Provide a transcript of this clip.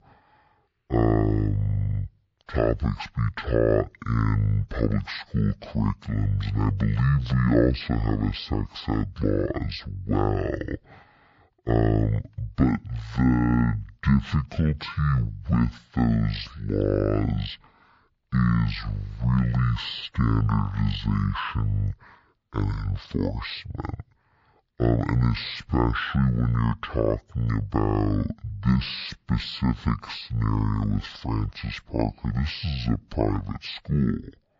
topics be taught in public school curriculums, and I believe we also have a sex ed law as well. Um, but the difficulty with those laws is really standardization and enforcement, um, and especially when you're talking about this specific scenario with Francis Parker. This is a private school,